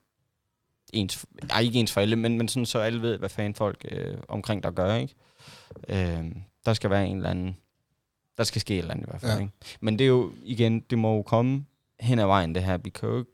ens, nej, ikke ens for alle, men men sådan, så alle ved hvad fanden folk øh, omkring der gør, ikke? Øhm, der skal være en eller anden der skal ske et eller andet i hvert fald, ja. ikke? Men det er jo igen, det må jo komme hen ad vejen det her,